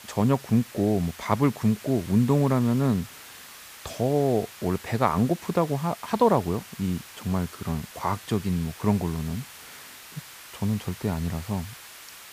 저녁 굶고 뭐 밥을 굶고 운동을 하면은 더 원래 배가 안 고프다고 하, 하더라고요 이 정말 그런 과학적인 뭐 그런 걸로는. 저는 절대 아니라서